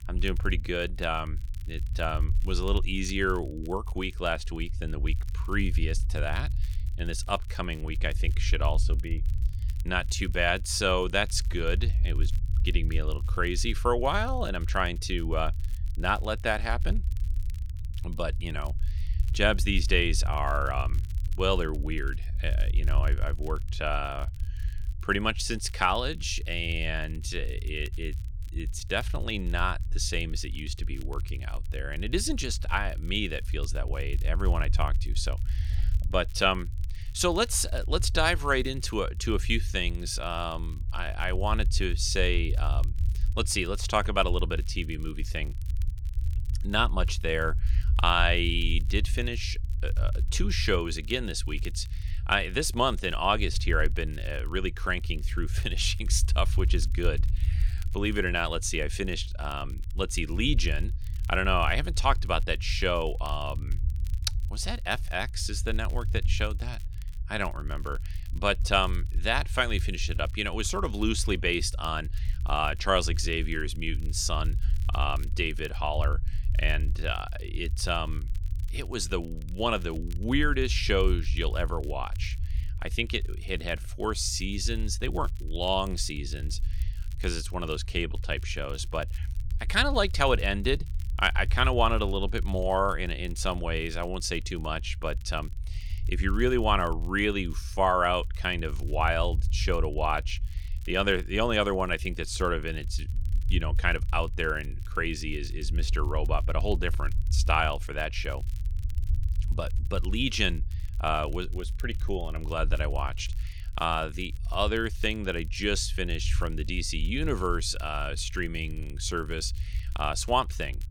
I'm doing pretty good. Um, it um, was a little easier work week last week than the week previous to that. And this upcoming week, I think, should also be not too bad. So that's good. It was getting me a little crazy for a while, and I'm trying to uh, not let that happen. But, you know, jobs these days are, um, well, they're weird. Uh, you know, I've, I've worked uh, pretty much since college, and it, it it's definitely not the same as it used to be working out there, and it isn't just I, me that feels that way. Everyone I talk to, so. But um, so let's let's dive right into a, to a few things. Um, I, I wanted to say, um, let's see, let's talk about a little bit of TV movie thing. Not much there. I did finish. Uh, two shows again this week. It's I, this month in August here. I've been uh, really cranking through finishing stuff, which is good. Believe it or not, let's see. I finished, um, let's see, Legion. I don't know. I haven't talked about that show. Um, was that FX is the network that showed that? I don't remember. But, um, that finally finished it up. You know, it was sort of loosely based on, uh, Charles Xavier's mutant son, um, David Holler. And, uh, it, um, it was the one of the weirdest shows you'll ever watch. I think it had had four seasons. They weren't long seasons because it's one of those cable type shows. but I kind of liked how it ended. I, I kind of wanted a little bit more in, in some ways. I won't say too much, but um, if you really want a really far out kind of wild show to watch, the other the only other one I think that's sort of in it's you know kind of out there and crazy is, is Mr. Robot, but a whole different style for that show. But, but Legion uh, was, was pretty cool, and I'm glad that I watched. Uh, the other thing that I just finished from the DC Universe uh, streaming service uh, Swamp Thing.